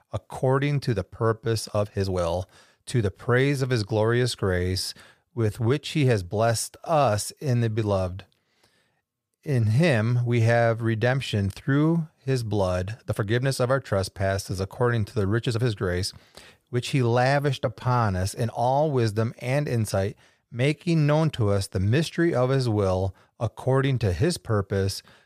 according to the purpose of His will, to the praise of His glorious grace, with which He has blessed us in the beloved. In Him we have redemption through His blood, the forgiveness of our trespasses according to the riches of His grace. Which he lavished upon us in all wisdom and insight, making known to us the mystery of his will according to his purpose,